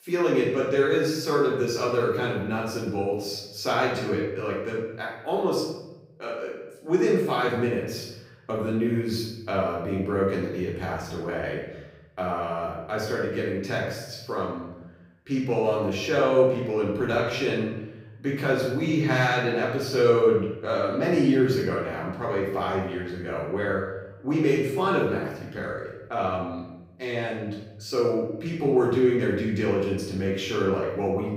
feeling it. But there is sort of this other kind of nuts and bolts side to it, like the almost uh, within five minutes. Of the news uh, being broken that he had passed away, uh, I started getting texts from people on the show, people in production, because we had an episode uh, many years ago now, probably five years ago, where we made fun of Matthew Perry. Um, and so people were doing their due diligence to make sure, like, well, we,